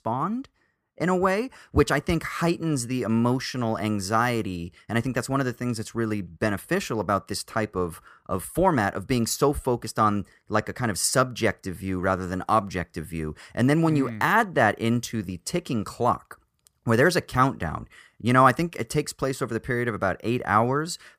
in a way which i think heightens the emotional anxiety and i think that's one of the things that's really beneficial about this type of of format of being so focused on like a kind of subjective view rather than objective view and then when mm-hmm. you add that into the ticking clock where there's a countdown you know, I think it takes place over the period of about eight hours,